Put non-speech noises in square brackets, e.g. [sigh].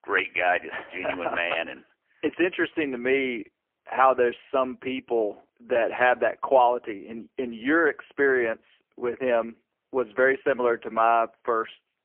great guy, just a genuine [laughs] man. And it's interesting to me. How there's some people that have that quality, and in, in your experience with him, was very similar to my first